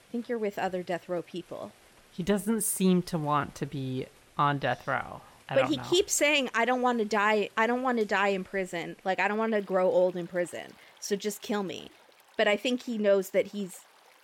Think you're with other death row people. He doesn't seem to want to be on death row, I but don't he know. keeps saying, I don't want to die, I don't want to die in prison, like, I don't want to grow old in prison, so just kill me. But I think he knows that he's